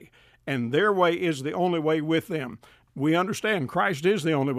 and their way is the only way with them. We understand Christ is the only